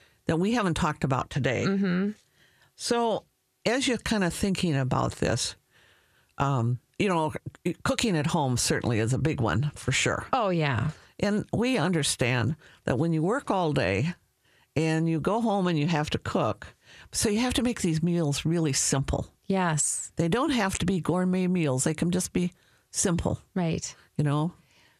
that we haven't talked about today. Mm-hmm. So, as you're kind of thinking about this um, you know cooking at home certainly is a big one for sure oh yeah and we understand that when you work all day and you go home and you have to cook so you have to make these meals really simple yes they don't have to be gourmet meals they can just be simple right you know